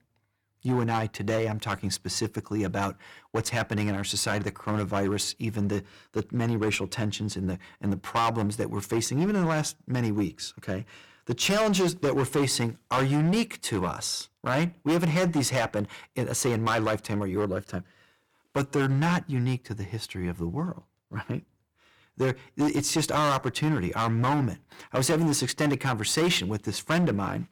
you and I today, I'm talking specifically about what's happening in our society, the coronavirus, even the, the many racial tensions and the and the problems that we're facing, even in the last many weeks, okay? The challenges that we're facing are unique to us, right? We haven't had these happen, in, say, in my lifetime or your lifetime, but they're not unique to the history of the world, right? They're, it's just our opportunity, our moment. I was having this extended conversation with this friend of mine,